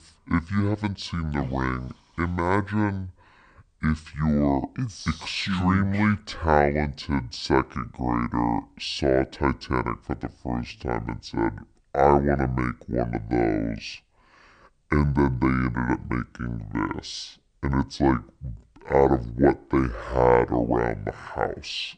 if you haven't seen the ring, imagine if your it's extremely cute. talented second grader saw Titanic for the first time and said, "I want to make one of those." and then they ended up making this and it's like out of what they had around the house